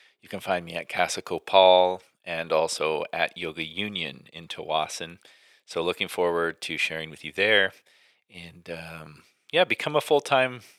you can find me at Casa Copal and also at Yoga Union in Tawasan. So, looking forward to sharing with you there. And um, yeah, become a full time